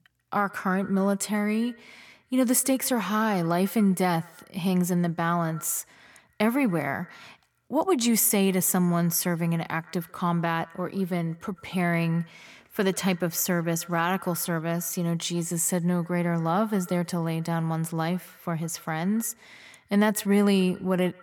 our current military you know the stakes are high life and death hangs in the balance everywhere what would you say to someone serving in active combat or even preparing for the type of service radical service you know jesus said no greater love is there to lay down one's life for his friends and that's really what it